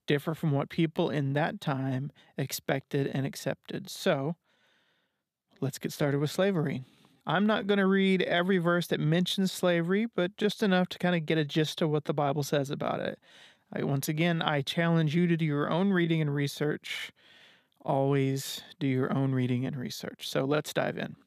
differ from what people in that time expected and accepted. So let's get started with slavery. I'm not going to read every verse that mentions slavery, but just enough to kind of get a gist of what the Bible says about it. I, once again, I challenge you to do your own reading and research. Always do your own reading and research. So let's dive in.